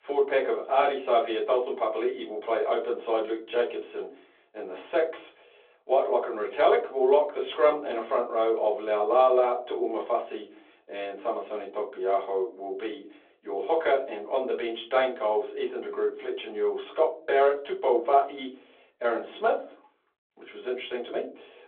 Ford pack of Ardi Savia Dalton Papali'i will play open side Luke Jacobson in the six. Whitelock and Ritalic will lock the scrum in a front row of Tuonga Fasi and Samasoni Tokiaho will be your hooker and on the bench Dane Coles, Ethan De Groot, Fletcher Newell, Scott Barrett, Tupovai, Aaron Smith, which was interesting to me.